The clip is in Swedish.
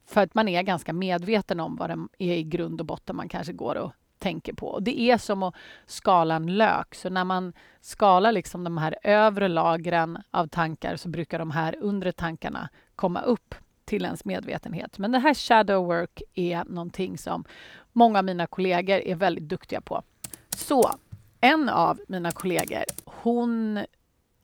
För att man är ganska medveten om vad det är i grund och botten man kanske går och tänker på. Det är som att skala en lök. Så när man skalar liksom de här övre lagren av tankar så brukar de här undre tankarna komma upp till ens medvetenhet. Men det här shadow work är någonting som många av mina kollegor är väldigt duktiga på. Så en av mina kollegor, hon